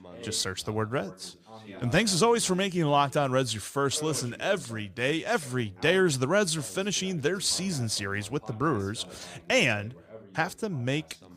Just search the word Reds. And thanks as always for making Lockdown Reds your first listen every day. Every day as the Reds are finishing their season series with the Brewers, and have to make